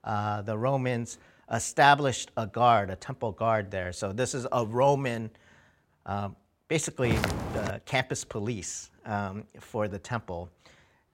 the Romans established a guard, a temple guard there. So this is a Roman, uh, basically the campus police um, for the temple.